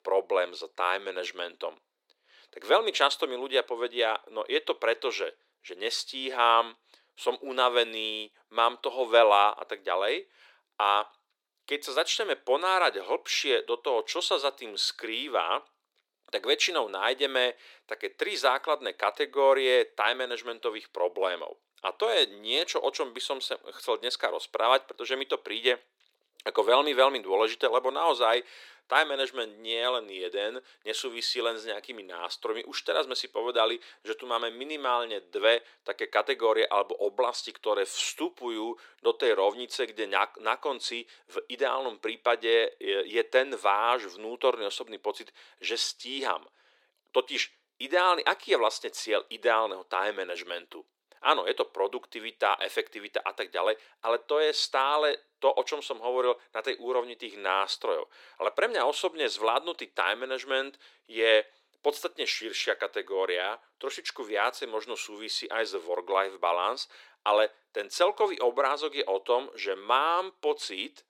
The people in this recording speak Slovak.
problém s time managementom, tak veľmi často mi ľudia povedia, no je to preto, že, že nestíham, som unavený, mám toho veľa a tak ďalej. A keď sa začneme ponárať hlbšie do toho, čo sa za tým skrýva, tak väčšinou nájdeme také tri základné kategórie time managementových problémov. A to je niečo, o čom by som sa chcel dneska rozprávať, pretože mi to príde ako veľmi, veľmi dôležité, lebo naozaj time management nie je len jeden, nesúvisí len s nejakými nástrojmi. Už teraz sme si povedali, že tu máme minimálne dve také kategórie alebo oblasti, ktoré vstupujú do tej rovnice, kde na, na konci v ideálnom prípade je, je ten váš vnútorný osobný pocit, že stíham. Totiž ideálny, aký je vlastne cieľ ideálneho time managementu? Áno, je to produktivita, efektivita a tak ďalej, ale to je stále to, o čom som hovoril na tej úrovni tých nástrojov. Ale pre mňa osobne zvládnutý time management je podstatne širšia kategória, trošičku viacej možno súvisí aj s work-life balance, ale ten celkový obrázok je o tom, že mám pocit,